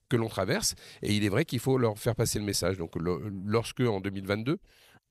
que l'on traverse, et il est vrai qu'il faut leur faire passer le message. Donc, lorsque en